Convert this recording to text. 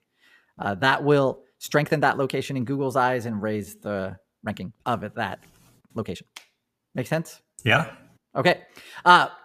Uh, that will strengthen that location in Google's eyes and raise the ranking of it, that location. Make sense? Yeah. OK. Uh,